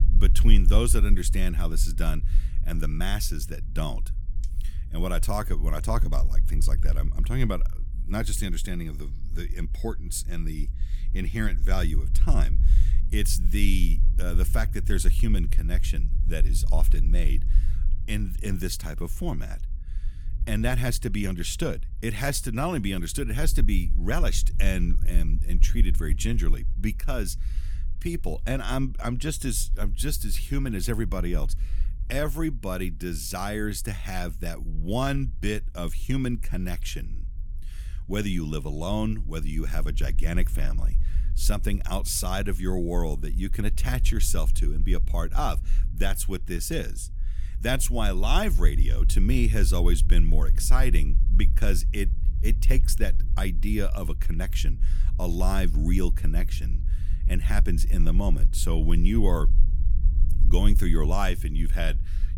between those that understand how this is done and the masses that don't and what i talk of when i talk about like things like that i'm i'm talking about not just the understanding of the the importance and the inherent value of time it's the uh, the fact that there's a human connection that is often made in in this type of format and that has to be understood it has to not only be understood it has to be relished and and, and treated very gingerly because people and i'm i'm just as i'm just as human as everybody else Everybody desires to have that one bit of human connection. Whether you live alone, whether you have a gigantic family, something outside of your world that you can attach yourself to and be a part of. That's what this is. That's why live radio to me has always been more exciting because it it takes that idea of a connection, a live real connection and happens in the moment. So when you are going through your life and you've had